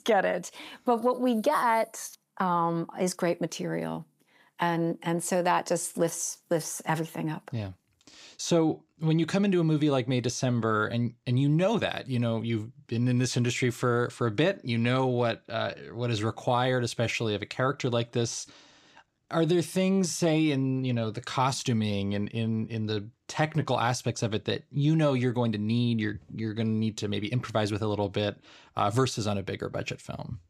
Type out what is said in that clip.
get it. But what we get um, is great material, and and so that just lifts lifts everything up. Yeah so when you come into a movie like may december and, and you know that you know you've been in this industry for, for a bit you know what, uh, what is required especially of a character like this are there things say in you know the costuming and in, in the technical aspects of it that you know you're going to need you're, you're going to need to maybe improvise with a little bit uh, versus on a bigger budget film